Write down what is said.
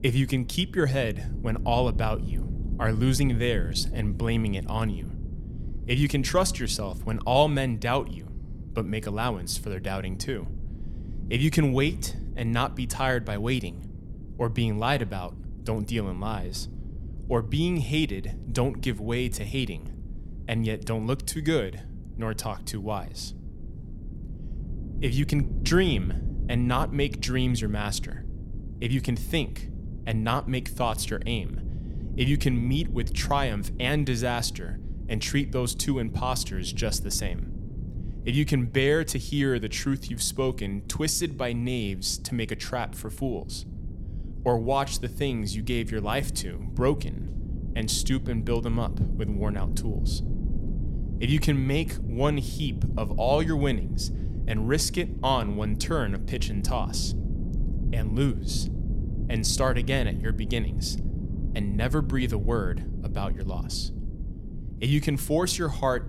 If you can keep your head when all about you are losing theirs and blaming it on you. If you can trust yourself when all men doubt you, but make allowance for their doubting too. If you can wait and not be tired by waiting, or being lied about, don't deal in lies. Or being hated, don't give way to hating, and yet don't look too good nor talk too wise. If you can dream and not make dreams your master. If you can think, and not make thoughts your aim if you can meet with triumph and disaster and treat those two impostors just the same if you can bear to hear the truth you've spoken twisted by knaves to make a trap for fools or watch the things you gave your life to broken and stoop and build them up with worn out tools if you can make one heap of all your winnings and risk it on one turn of pitch and toss and lose and start again at your beginnings and never breathe a word about your loss. If you can force your heart